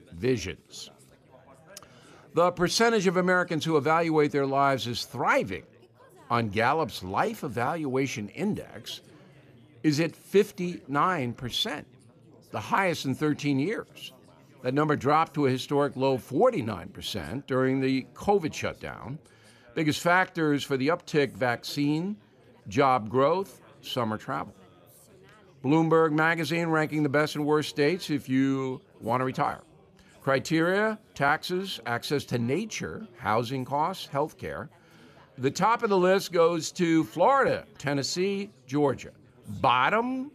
visions. The percentage of Americans who evaluate their lives as thriving on Gallup's life evaluation index is at 59%, the highest in 13 years. That number dropped to a historic low 49% during the COVID shutdown. Biggest factors for the uptick vaccine, job growth, summer travel. Bloomberg magazine ranking the best and worst states if you want to retire. Criteria taxes, access to nature, housing costs, health care. The top of the list goes to Florida, Tennessee, Georgia. Bottom,